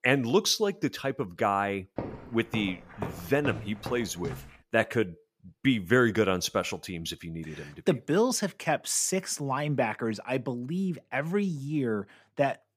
and looks like the type of guy. With the venom he plays with, that could be very good on special teams if you needed him to the be the Bills have kept six linebackers, I believe, every year that